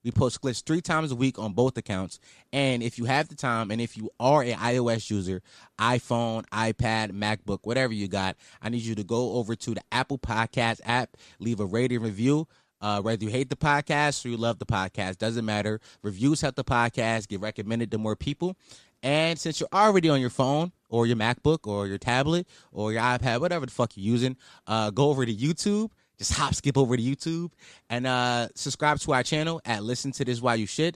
We post clips three times a week on both accounts. And if you have the time and if you are an iOS user, iPhone, iPad, MacBook, whatever you got, I need you to go over to the Apple Podcast app, leave a rating review. Uh, whether you hate the podcast or you love the podcast, doesn't matter. Reviews help the podcast get recommended to more people. And since you're already on your phone or your MacBook or your tablet or your iPad, whatever the fuck you're using, uh, go over to YouTube. Just hop, skip over to YouTube and uh, subscribe to our channel at Listen to This Why You Shit.